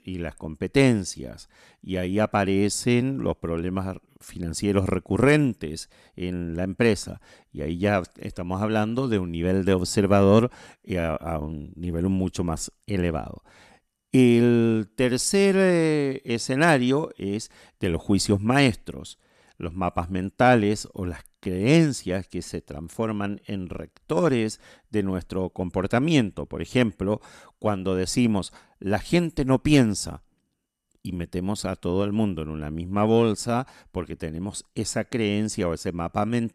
y las competencias. Y ahí aparecen los problemas financieros recurrentes en la empresa. Y ahí ya estamos hablando de un nivel de observador a un nivel mucho más elevado. El tercer escenario es de los juicios maestros, los mapas mentales o las creencias que se transforman en rectores de nuestro comportamiento, por ejemplo, cuando decimos la gente no piensa y metemos a todo el mundo en una misma bolsa porque tenemos esa creencia o ese mapa